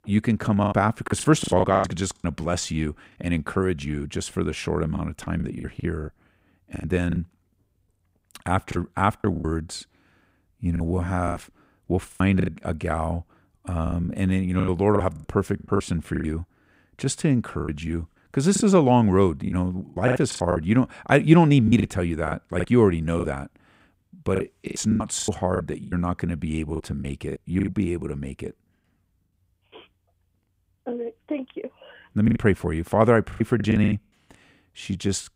you can come up after. Because first of all, God's just going to bless you and encourage you just for the short amount of time that you're here, and then after afterwards. You know, we'll have, we'll find a, a gal, um, and then you know the Lord will have the perfect person for you, just to encourage you, because this is a long road. You know, life is hard. You don't, I, you don't need me to tell you that. Like you already know that, but it's not so hard that you're not going to be able to make it. You'll be able to make it. All okay, right, thank you. Let me pray for you, Father. I pray for Jenny. She's just